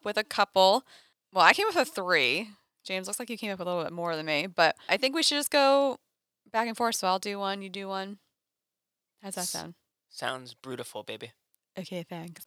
with a couple. Well, I came up with a three. James, looks like you came up with a little bit more than me, but I think we should just go back and forth. So I'll do one. You do one. How's S- that sound? Sounds beautiful, baby. Okay, thanks.